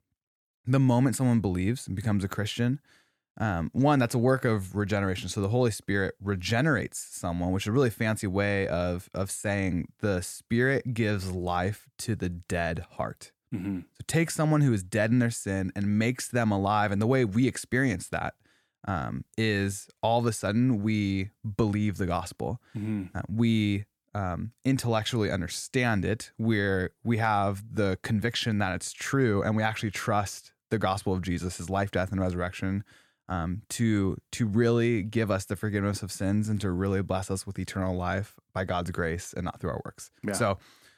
the moment someone believes and becomes a christian um, one that's a work of regeneration so the holy spirit regenerates someone which is a really fancy way of of saying the spirit gives life to the dead heart Mm-hmm. So take someone who is dead in their sin and makes them alive. And the way we experience that um, is all of a sudden we believe the gospel, mm-hmm. uh, we um, intellectually understand it, we we have the conviction that it's true, and we actually trust the gospel of Jesus His life, death, and resurrection um, to to really give us the forgiveness of sins and to really bless us with eternal life by God's grace and not through our works. Yeah. So